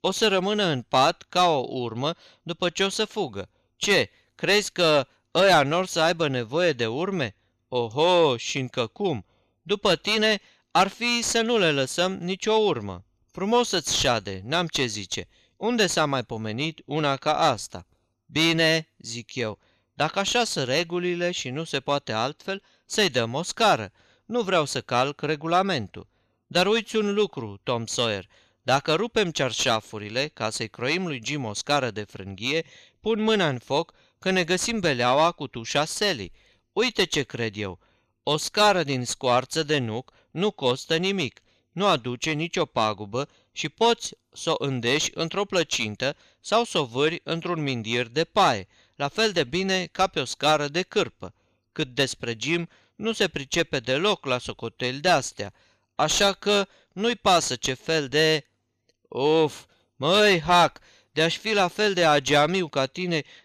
o să rămână în pat ca o urmă după ce o să fugă. Ce, crezi că ăia n să aibă nevoie de urme? Oho, și încă cum? După tine ar fi să nu le lăsăm nicio urmă. Frumos să-ți șade, n-am ce zice. Unde s-a mai pomenit una ca asta? Bine, zic eu, dacă așa sunt regulile și nu se poate altfel, să-i dăm o scară. Nu vreau să calc regulamentul. Dar uiți un lucru, Tom Sawyer. Dacă rupem cerșafurile ca să-i croim lui Jim o scară de frânghie, pun mâna în foc că ne găsim beleaua cu tușa Sally. Uite ce cred eu. O scară din scoarță de nuc nu costă nimic, nu aduce nicio pagubă și poți să o îndeși într-o plăcintă sau să o vâri într-un mindir de paie, la fel de bine ca pe o scară de cârpă. Cât despre Jim, nu se pricepe deloc la socotel de-astea, așa că nu-i pasă ce fel de... Uf, măi, Hac, de-aș fi la fel de ageamiu ca tine,